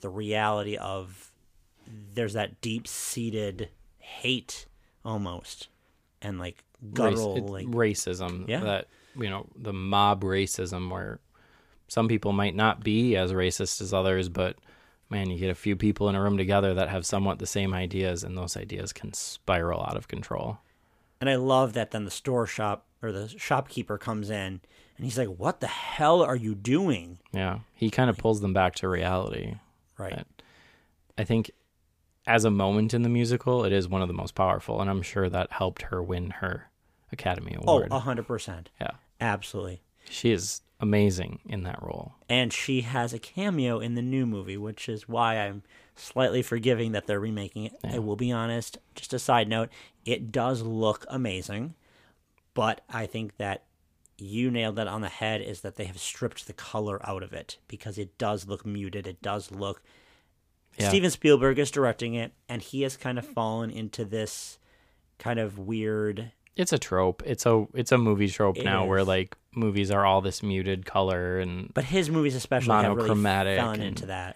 reality of there's that deep seated hate almost and like guttural racism. Yeah. That, you know, the mob racism where some people might not be as racist as others, but man, you get a few people in a room together that have somewhat the same ideas and those ideas can spiral out of control. And I love that then the store shop. Or the shopkeeper comes in and he's like, What the hell are you doing? Yeah. He kind of pulls them back to reality. Right. But I think, as a moment in the musical, it is one of the most powerful. And I'm sure that helped her win her Academy Award. Oh, 100%. Yeah. Absolutely. She is amazing in that role. And she has a cameo in the new movie, which is why I'm slightly forgiving that they're remaking it. Yeah. I will be honest. Just a side note it does look amazing but I think that you nailed that on the head is that they have stripped the color out of it because it does look muted. It does look, yeah. Steven Spielberg is directing it and he has kind of fallen into this kind of weird. It's a trope. It's a, it's a movie trope it now is. where like movies are all this muted color and, but his movies, especially monochromatic really into that.